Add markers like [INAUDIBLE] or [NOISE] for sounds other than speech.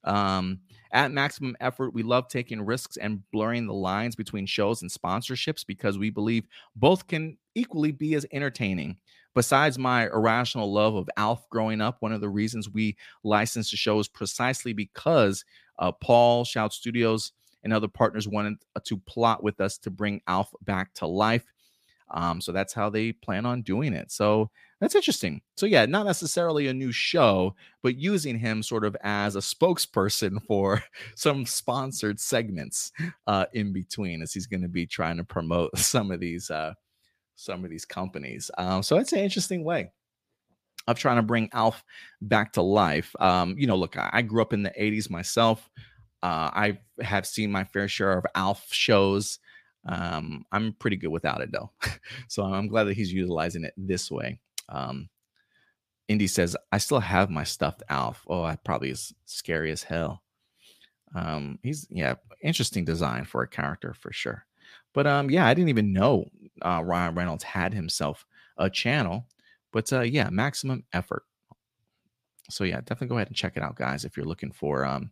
at maximum effort, we love taking risks and blurring the lines between shows and sponsorships because we believe both can equally be as entertaining. Besides my irrational love of ALF growing up, one of the reasons we licensed the show is precisely because uh, Paul, Shout Studios, and other partners wanted to plot with us to bring ALF back to life. Um, so that's how they plan on doing it. So that's interesting. So yeah, not necessarily a new show, but using him sort of as a spokesperson for some sponsored segments uh, in between, as he's going to be trying to promote some of these uh, some of these companies. Um, so it's an interesting way of trying to bring Alf back to life. Um, you know, look, I grew up in the '80s myself. Uh, I have seen my fair share of Alf shows. Um, I'm pretty good without it though. [LAUGHS] so I'm glad that he's utilizing it this way. Um Indy says, I still have my stuffed Alf. Oh, that probably is scary as hell. Um, he's yeah, interesting design for a character for sure. But um, yeah, I didn't even know uh, Ryan Reynolds had himself a channel, but uh yeah, maximum effort. So yeah, definitely go ahead and check it out, guys, if you're looking for um,